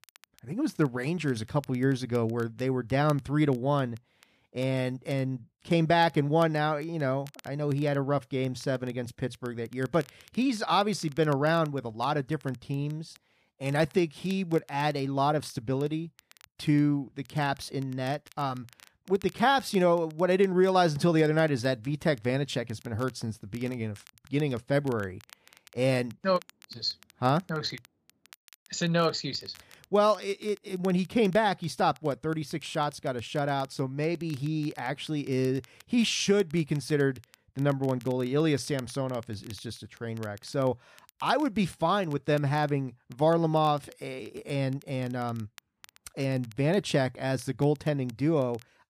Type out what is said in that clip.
I think it was the Rangers a couple years ago where they were down 3 to 1 and and came back and won now you know i know he had a rough game seven against pittsburgh that year but he's obviously been around with a lot of different teams and i think he would add a lot of stability to the caps in net um with the caps you know what i didn't realize until the other night is that vtech vanacek has been hurt since the beginning of beginning of february and no just huh no excuses. i said no excuses well, it, it, it when he came back, he stopped what thirty six shots, got a shutout. So maybe he actually is he should be considered the number one goalie. Ilya Samsonov is, is just a train wreck. So I would be fine with them having Varlamov and and um and Vanacek as the goaltending duo.